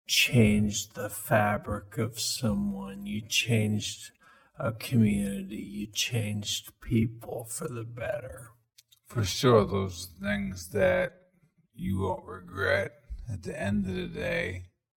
changed the fabric of someone, you changed a community, you changed people for the better. For sure. Those are things that you won't regret at the end of the day,